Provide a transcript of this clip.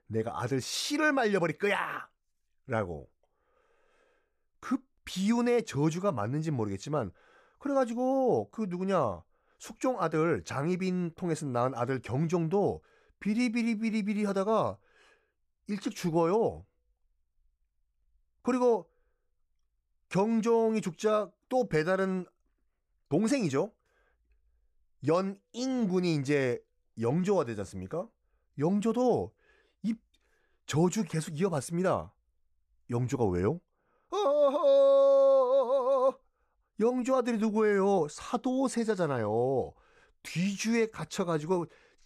내가 아들 시를 말려버릴 거야! 라고 그 비운의 저주가 맞는지 모르겠지만 그래가지고 그 누구냐? 숙종 아들 장희빈 통해서 낳은 아들 경종도 비리비리 비리비리 하다가 일찍 죽어요. 그리고 경종이 죽자 또 배달은 동생이죠. 연인군이 이제 영조화 되잖습니까? 영조도 잎 저주 계속 이어봤습니다. 영조가 왜요? 어허~ 영조 아들이 누구예요? 사도 세자잖아요. 뒤주에 갇혀가지고